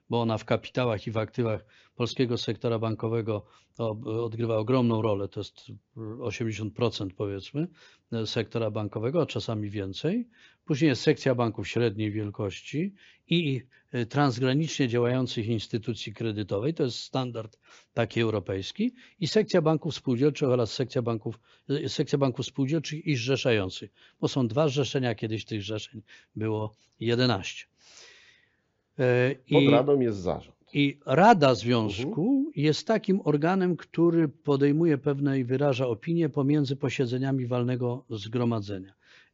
bo ona w kapitałach i w aktywach polskiego sektora bankowego odgrywa ogromną rolę to jest 80% powiedzmy. Sektora bankowego, a czasami więcej. Później jest sekcja banków średniej wielkości i transgranicznie działających instytucji kredytowej, to jest standard taki europejski, i sekcja banków spółdzielczych oraz sekcja banków, sekcja banków spółdzielczych i zrzeszających, bo są dwa zrzeszenia, kiedyś tych zrzeszeń było 11. I Pod radą jest zarząd. I Rada Związku jest takim organem, który podejmuje pewne i wyraża opinie pomiędzy posiedzeniami Walnego Zgromadzenia.